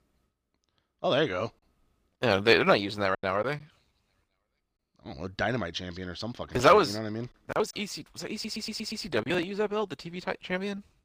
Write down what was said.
Oh, there you go. Yeah, they're not using that right now, are they? I don't know, Dynamite champion or some fucking? Is that thing, was, you know what I mean? That was EC, Was that ECW that used that belt, the TV t- champion?